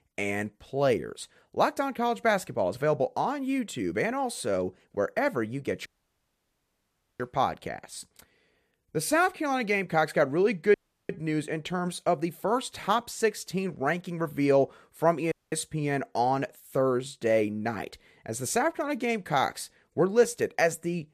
and players. Locked On College Basketball is available on YouTube and also wherever you get your podcasts. The South Carolina Gamecocks got really good news in terms of the first top 16 ranking reveal from ESPN on Thursday night. As the South Carolina Gamecocks were listed as the